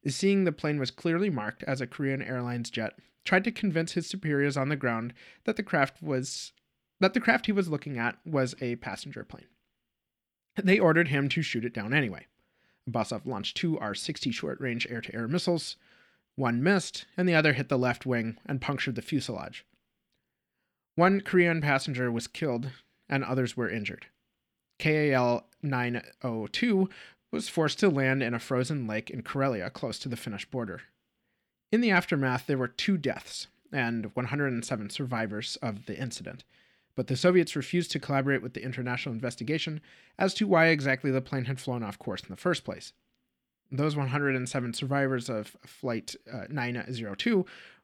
seeing the plane was clearly marked as a Korean Airlines jet, tried to convince his superiors on the ground that the craft was that the craft he was looking at was a passenger plane. They ordered him to shoot it down anyway. Basov launched two R-60 short-range air-to-air missiles. One missed, and the other hit the left wing and punctured the fuselage. One Korean passenger was killed, and others were injured. KAL 902 was forced to land in a frozen lake in Karelia close to the Finnish border. In the aftermath, there were two deaths and 107 survivors of the incident. But the Soviets refused to collaborate with the international investigation as to why exactly the plane had flown off course in the first place. Those 107 survivors of Flight uh, 902